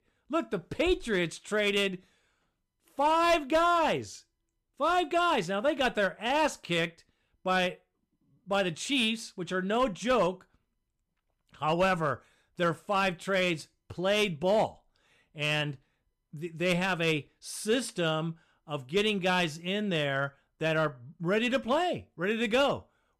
Look, the Patriots traded five guys. Five guys now they got their ass kicked by by the Chiefs which are no joke. However, their five trades played ball and th- they have a system of getting guys in there that are ready to play, ready to go.